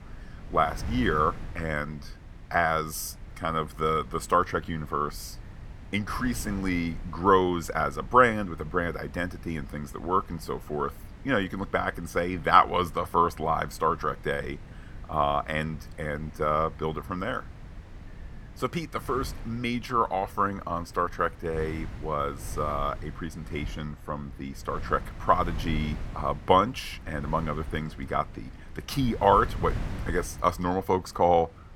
last year and as kind of the the star trek universe increasingly grows as a brand with a brand identity and things that work and so forth you know, you can look back and say that was the first live Star Trek day, uh, and and uh, build it from there. So, Pete, the first major offering on Star Trek Day was uh, a presentation from the Star Trek Prodigy uh, bunch, and among other things, we got the the key art, what I guess us normal folks call